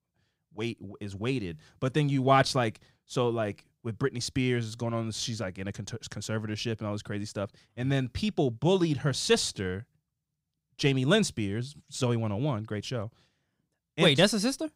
weight is weighted. But then you watch like so like with Britney Spears is going on she's like in a conservatorship and all this crazy stuff and then people bullied her sister. Jamie Lynn Spears, Zoe 101, great show. And Wait, that's a sister?